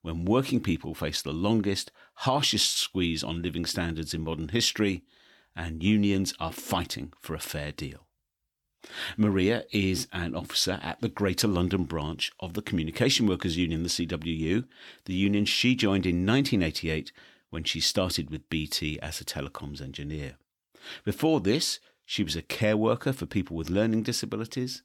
when working people face the longest, harshest squeeze on living standards in modern history, and unions are fighting for a fair deal. Maria is an officer at the Greater London branch of the Communication Workers Union the CWU the union she joined in 1988 when she started with BT as a telecoms engineer before this she was a care worker for people with learning disabilities